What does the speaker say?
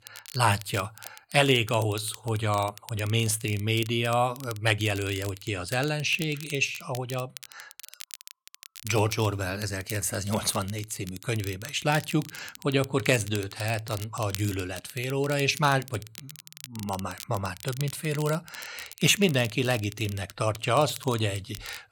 látja. Elég ahhoz, hogy a, hogy a, mainstream média megjelölje, hogy ki az ellenség, és ahogy a George Orwell 1984 című könyvében is látjuk, hogy akkor kezdődhet a, a gyűlölet fél óra, és már, vagy Ma, ma már több mint fél óra, és mindenki legitimnek tartja azt, hogy egy